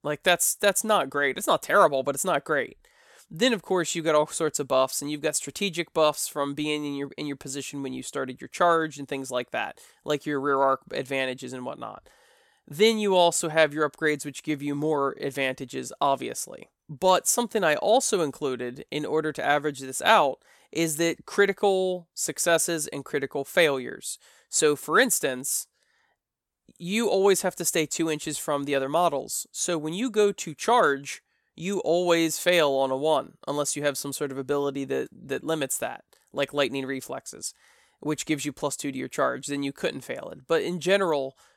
that's not great it's not terrible but it's not great then of course you've got all sorts of buffs and you've got strategic buffs from being in your in your position when you started your charge and things like that like your rear arc advantages and whatnot then you also have your upgrades, which give you more advantages, obviously. But something I also included in order to average this out is that critical successes and critical failures. So, for instance, you always have to stay two inches from the other models. So, when you go to charge, you always fail on a one, unless you have some sort of ability that, that limits that, like lightning reflexes, which gives you plus two to your charge. Then you couldn't fail it. But in general,